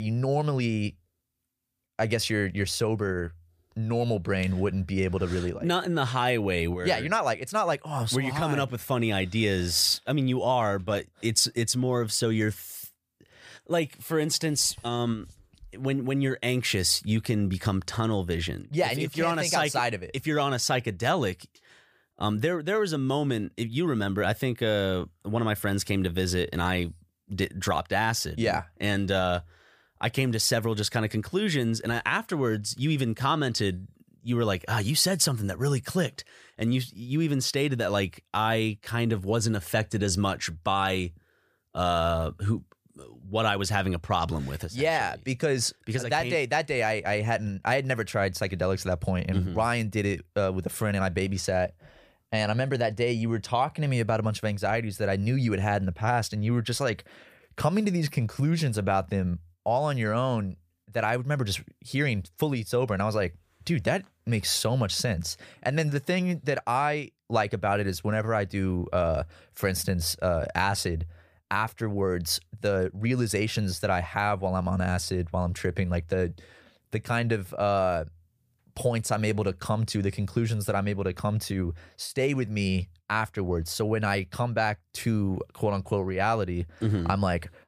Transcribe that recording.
you normally I guess your your sober normal brain wouldn't be able to really like not in the highway where Yeah, you're not like it's not like oh so where you're high. coming up with funny ideas. I mean you are, but it's it's more of so you're f- like for instance, um, when when you're anxious, you can become tunnel vision. Yeah, if, and you if you're can't on a psych- side of it. If you're on a psychedelic, um, there there was a moment if you remember. I think uh, one of my friends came to visit and I d- dropped acid. Yeah, and uh, I came to several just kind of conclusions. And I, afterwards, you even commented, "You were like, ah, oh, you said something that really clicked." And you you even stated that like I kind of wasn't affected as much by uh, who. What I was having a problem with Yeah, because because that I day that day I, I hadn't I had never tried psychedelics at that point And mm-hmm. Ryan did it uh, with a friend and I babysat and I remember that day You were talking to me about a bunch of anxieties that I knew you had had in the past and you were just like Coming to these conclusions about them all on your own that I would remember just hearing fully sober And I was like dude that makes so much sense And then the thing that I like about it is whenever I do uh, for instance uh, acid afterwards, the realizations that I have while I'm on acid while I'm tripping like the the kind of uh, points I'm able to come to, the conclusions that I'm able to come to stay with me afterwards. So when I come back to quote unquote reality, mm-hmm. I'm like,